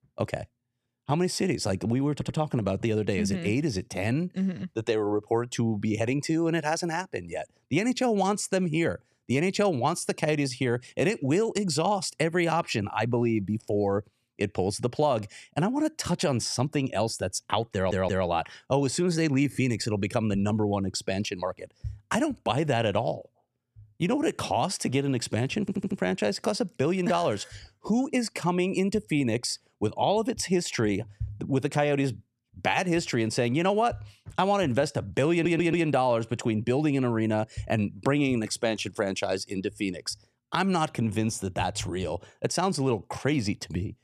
Okay. How many cities? Like we were talking about the other day. Is mm-hmm. it eight? Is it 10 mm-hmm. that they were reported to be heading to? And it hasn't happened yet. The NHL wants them here. The NHL wants the Coyotes here and it will exhaust every option, I believe, before it pulls the plug. And I want to touch on something else that's out there a lot. Oh, as soon as they leave Phoenix, it'll become the number one expansion market. I don't buy that at all. You know what it costs to get an expansion franchise? It costs a billion dollars. Who is coming into Phoenix with all of its history, with the Coyotes' bad history, and saying, you know what? I want to invest a billion dollars between building an arena and bringing an expansion franchise into Phoenix. I'm not convinced that that's real. It sounds a little crazy to me,